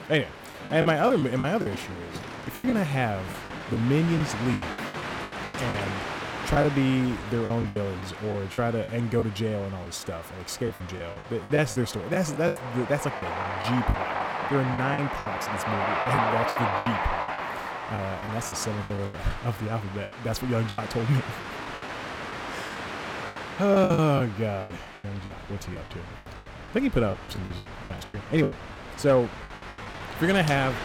Anyway, and my other and my other issue is if you're gonna have the minions leave, and. Try to be their own villains or try to and go to jail and all this stuff and escape from jail. That's their story. That's that's the that's like the G plot. There are nine plots in this movie, and that's the G plot. Uh, and that's the seventh letter of the alphabet. That's what young Jock told me. oh God. Young Jock, what's he up to? I think he put out some music last year. Anyway, so if you're gonna have